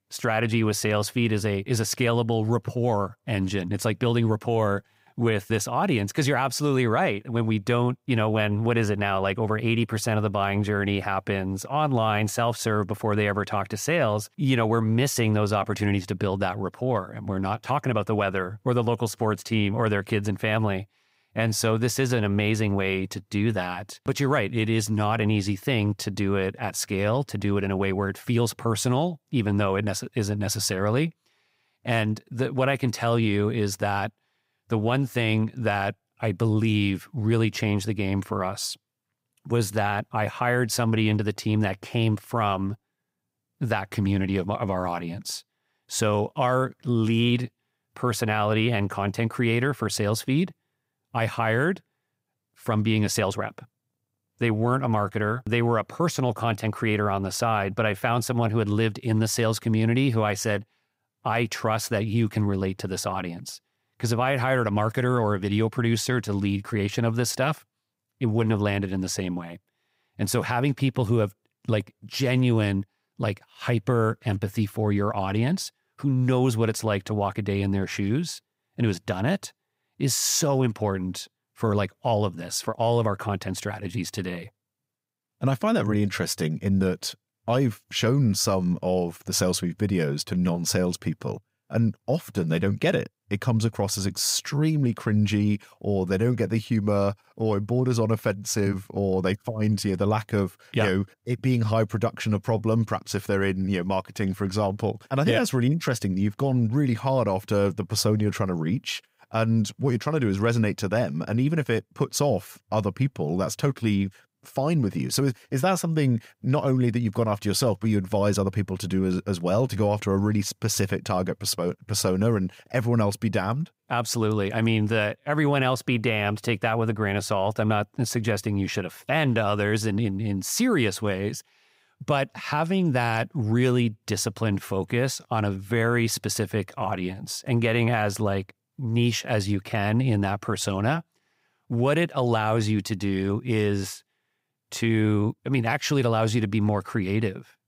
strategy with sales feed is a is a scalable rapport engine it's like building rapport with this audience, because you're absolutely right. When we don't, you know, when what is it now, like over 80% of the buying journey happens online, self serve before they ever talk to sales, you know, we're missing those opportunities to build that rapport and we're not talking about the weather or the local sports team or their kids and family. And so this is an amazing way to do that. But you're right, it is not an easy thing to do it at scale, to do it in a way where it feels personal, even though it ne- isn't necessarily. And the, what I can tell you is that. The one thing that I believe really changed the game for us was that I hired somebody into the team that came from that community of, of our audience. So our lead personality and content creator for SalesFeed, I hired from being a sales rep. They weren't a marketer. They were a personal content creator on the side, but I found someone who had lived in the sales community who I said, I trust that you can relate to this audience. Because if I had hired a marketer or a video producer to lead creation of this stuff, it wouldn't have landed in the same way. And so, having people who have like genuine, like hyper empathy for your audience, who knows what it's like to walk a day in their shoes and who has done it, is so important for like all of this, for all of our content strategies today. And I find that really interesting in that I've shown some of the Salesweep videos to non salespeople. And often they don't get it. It comes across as extremely cringy, or they don't get the humour, or it borders on offensive, or they find you know, the lack of yeah. you know it being high production a problem. Perhaps if they're in you know marketing, for example. And I think yeah. that's really interesting. You've gone really hard after the persona you're trying to reach, and what you're trying to do is resonate to them. And even if it puts off other people, that's totally fine with you. So is, is that something not only that you've gone after yourself but you advise other people to do as, as well to go after a really specific target persona and everyone else be damned? Absolutely. I mean that everyone else be damned take that with a grain of salt. I'm not suggesting you should offend others in, in in serious ways, but having that really disciplined focus on a very specific audience and getting as like niche as you can in that persona what it allows you to do is to I mean, actually, it allows you to be more creative